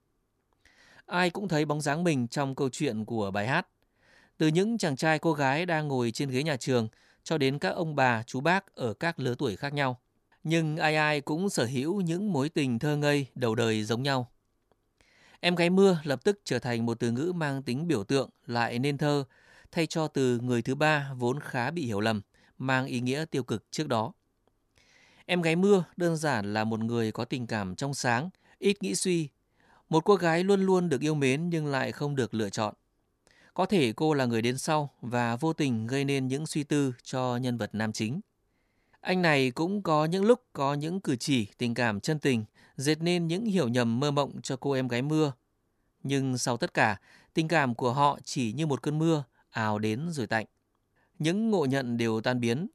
Ai cũng thấy bóng dáng mình trong câu chuyện của bài hát, từ những chàng trai cô gái đang ngồi trên ghế nhà trường cho đến các ông bà, chú bác ở các lứa tuổi khác nhau, nhưng ai ai cũng sở hữu những mối tình thơ ngây đầu đời giống nhau. Em gái mưa lập tức trở thành một từ ngữ mang tính biểu tượng lại nên thơ, thay cho từ người thứ ba vốn khá bị hiểu lầm, mang ý nghĩa tiêu cực trước đó. Em gái mưa đơn giản là một người có tình cảm trong sáng, ít nghĩ suy một cô gái luôn luôn được yêu mến nhưng lại không được lựa chọn có thể cô là người đến sau và vô tình gây nên những suy tư cho nhân vật nam chính anh này cũng có những lúc có những cử chỉ tình cảm chân tình dệt nên những hiểu nhầm mơ mộng cho cô em gái mưa nhưng sau tất cả tình cảm của họ chỉ như một cơn mưa ào đến rồi tạnh những ngộ nhận đều tan biến